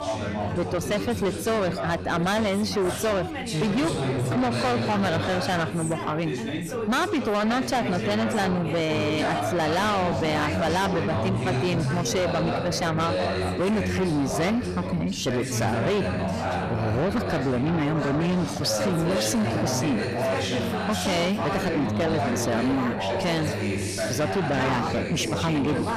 בתוספת לצורך, התאמה לאיזשהו צורך, בדיוק כמו כל חומר אחר שאנחנו בוחרים. מה הפתרונות שאת נותנת לנו בהצללה או בהפעלה בבתים פרטיים, כמו שבמקרה שאמרת? בואי נתחיל מזה, okay. שלצערי, רוב הקבלנים היום בונים חוסכים, לא עושים תריסים. אוקיי. Okay. בטח את נתקלת בזה המון. כן. Okay. וזאת היא בעיה, כן. משפחה, נגיד,